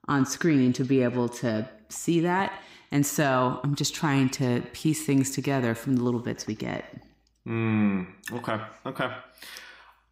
on screen to be able to See that, and so I'm just trying to piece things together from the little bits we get. Mm, okay, okay,